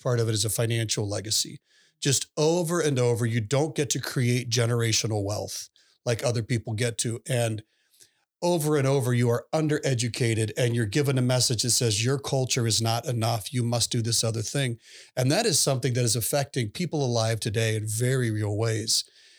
part of it is a financial legacy. Just over and over, you don't get to create generational wealth like other people get to. And over and over, you are undereducated and you're given a message that says your culture is not enough. You must do this other thing. And that is something that is affecting people alive today in very real ways.